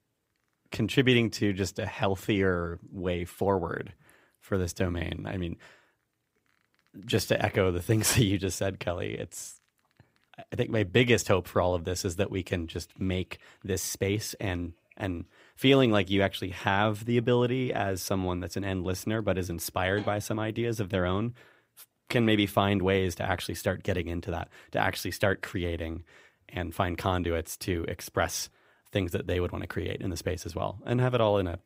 contributing to just a healthier way forward for this domain. I mean, just to echo the things that you just said, Kelly, it's I think my biggest hope for all of this is that we can just make this space and and feeling like you actually have the ability as someone that's an end listener but is inspired by some ideas of their own, can maybe find ways to actually start getting into that, to actually start creating. And find conduits to express things that they would want to create in the space as well, and have it all in a